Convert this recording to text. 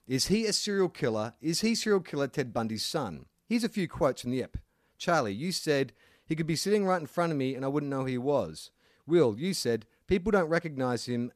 Is he a serial killer? Is he serial killer Ted Bundy's son? Here's a few quotes from the EP. Charlie, you said, He could be sitting right in front of me and I wouldn't know who he was. Will, you said, People don't recognize him